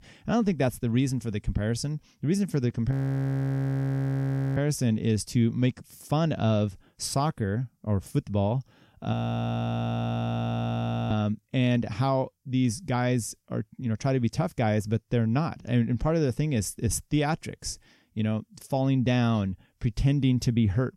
and i don't think that's the reason for the comparison the reason for the comparison is to make fun of soccer or football um, and how these guys are you know try to be tough guys but they're not and, and part of the thing is is theatrics you know, falling down, pretending to be hurt,